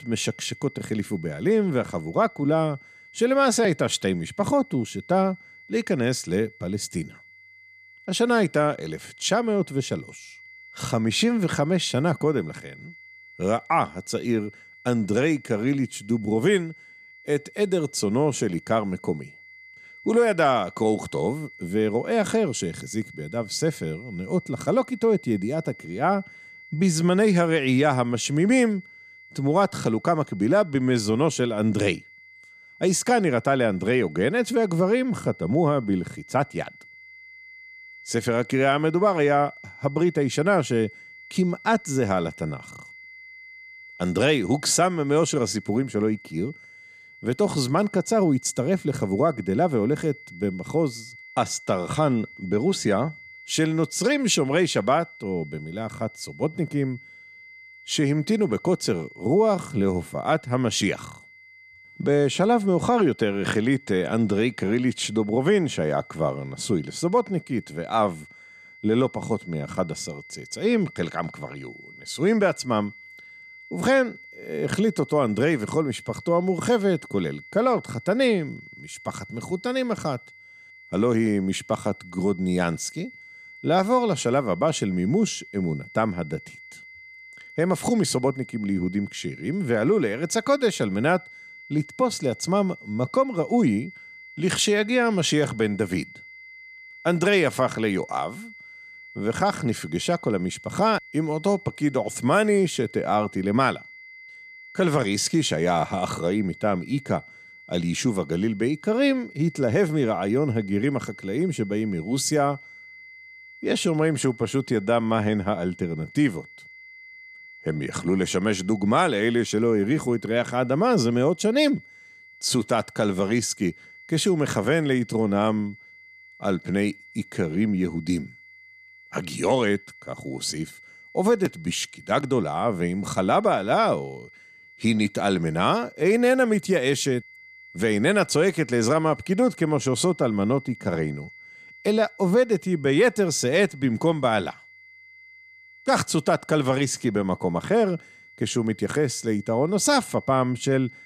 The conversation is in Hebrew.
משקשקות החליפו בעלים, והחבורה כולה, שלמעשה הייתה שתי משפחות, הורשתה להיכנס לפלסטינה. השנה הייתה 1903. 55 שנה קודם לכן, ראה הצעיר אנדרי קריליץ' דוברובין את עדר צונו של עיקר מקומי. הוא לא ידע קרוא וכתוב, ורואה אחר שהחזיק בידיו ספר, נאות לחלוק איתו את ידיעת הקריאה בזמני הרעייה המשמימים, תמורת חלוקה מקבילה במזונו של אנדרי. העסקה נראתה לאנדרי הוגנת, והגברים חתמוה בלחיצת יד. ספר הקריאה המדובר היה הברית הישנה, שכמעט זהה לתנ"ך. אנדרי הוקסם מאושר הסיפורים שלא הכיר, ותוך זמן קצר הוא הצטרף לחבורה גדלה והולכת במחוז אסטרחן ברוסיה. של נוצרים שומרי שבת, או במילה אחת סובוטניקים, שהמתינו בקוצר רוח להופעת המשיח. בשלב מאוחר יותר החליט אנדרי קריליץ' דוברובין, שהיה כבר נשוי לסובוטניקית, ואב ללא פחות מ-11 צאצאים, חלקם כבר יהיו נשואים בעצמם. ובכן, החליט אותו אנדרי וכל משפחתו המורחבת, כולל כלות, חתנים, משפחת מחותנים אחת, הלא היא משפחת גרודניאנסקי, לעבור לשלב הבא של מימוש אמונתם הדתית. הם הפכו מסובוטניקים ליהודים כשירים ועלו לארץ הקודש על מנת לתפוס לעצמם מקום ראוי לכשיגיע המשיח בן דוד. אנדריי הפך ליואב וכך נפגשה כל המשפחה עם אותו פקיד עות'מאני שתיארתי למעלה. קלבריסקי שהיה האחראי מטעם איקה על יישוב הגליל באיכרים התלהב מרעיון הגירים החקלאים שבאים מרוסיה יש אומרים שהוא פשוט ידע מה הן האלטרנטיבות. הם יכלו לשמש דוגמה לאלה שלא הריחו את ריח האדמה זה מאות שנים, צוטט קלבריסקי, כשהוא מכוון ליתרונם על פני עיקרים יהודים. הגיורת, כך הוא הוסיף, עובדת בשקידה גדולה, ועם חלה בעלה, או היא נתעלמנה, איננה מתייאשת, ואיננה צועקת לעזרה מהפקידות כמו שעושות אלמנות עיקרינו. אלא עובדת היא ביתר שאת במקום בעלה. כך צוטט קלבריסקי במקום אחר, כשהוא מתייחס ליתרון נוסף, הפעם של